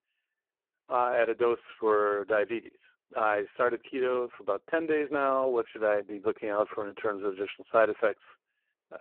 uh, at a dose for diabetes. I started keto for about ten days now. What should I be looking out for in terms of additional side effects?